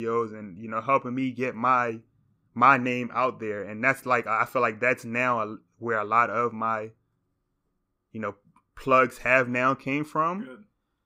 and you know helping me get my my name out there. And that's like, I feel like that's now where a lot of my, you know, plugs have now came from.